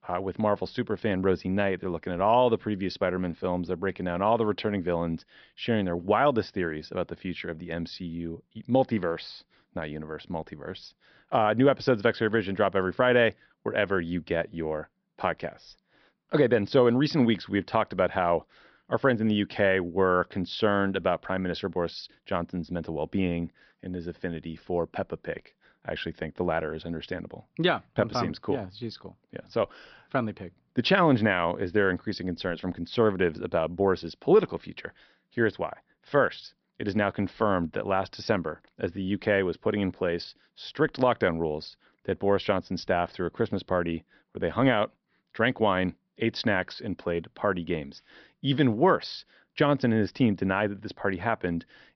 Uh, with Marvel superfan Rosie Knight, they're looking at all the previous Spider-Man films. They're breaking down all the returning villains, sharing their wildest theories about the future of the MCU multiverse—not universe, multiverse. Uh, new episodes of X-Ray Vision drop every Friday, wherever you get your podcasts. Okay, Ben. So in recent weeks, we've talked about how our friends in the UK were concerned about Prime Minister Boris Johnson's mental well-being and his affinity for Peppa Pig. I actually, think the latter is understandable. Yeah, Peppa seems cool. Yeah, she's cool. Yeah, so friendly pig. The challenge now is there are increasing concerns from conservatives about Boris's political future. Here's why: first, it is now confirmed that last December, as the UK was putting in place strict lockdown rules, that Boris Johnson's staff threw a Christmas party where they hung out, drank wine, ate snacks, and played party games. Even worse. Johnson and his team denied that this party happened